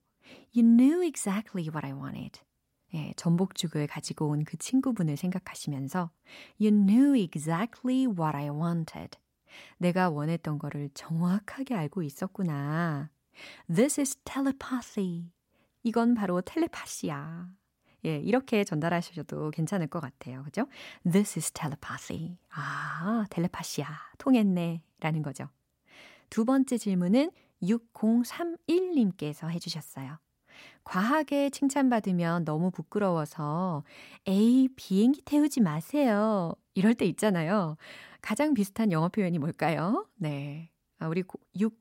you knew exactly what I wanted. 예, 전복죽을 가지고 온그 친구분을 생각하시면서 You knew exactly what I wanted. 내가 원했던 거를 정확하게 알고 있었구나. This is telepathy. 이건 바로 텔레파시야. 예, 이렇게 전달하셔도 괜찮을 것 같아요. 그죠 This is telepathy. 텔레파시. 아, 텔레파시야. 통했네라는 거죠. 두 번째 질문은 6031님께서 해 주셨어요. 과하게 칭찬받으면 너무 부끄러워서, 에이, 비행기 태우지 마세요. 이럴 때 있잖아요. 가장 비슷한 영어 표현이 뭘까요? 네. 우리